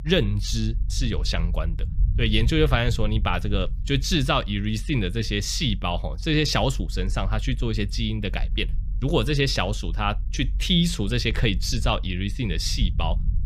认知是有相关的。对，研究就发现说，你把这个就制造 e r e c i n 的这些细胞哈，这些小鼠身上，它去做一些基因的改变。如果这些小鼠它去剔除这些可以制造 erasing 的细胞，